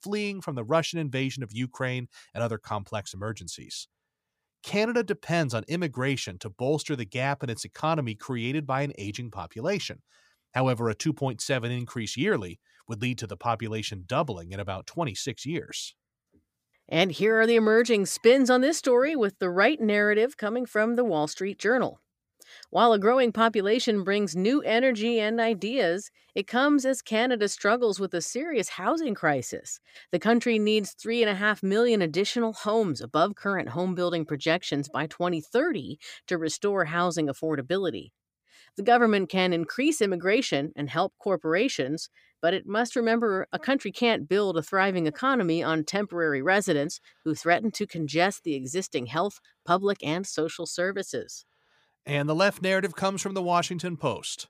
fleeing from the Russian invasion of Ukraine and other complex emergencies. Canada depends on immigration to bolster the gap in its economy created by an aging population. However, a 2.7 increase yearly would lead to the population doubling in about 26 years. And here are the emerging spins on this story with the right narrative coming from The Wall Street Journal. While a growing population brings new energy and ideas, it comes as Canada struggles with a serious housing crisis. The country needs 3.5 million additional homes above current home building projections by 2030 to restore housing affordability. The government can increase immigration and help corporations, but it must remember a country can't build a thriving economy on temporary residents who threaten to congest the existing health, public, and social services. And the left narrative comes from The Washington Post.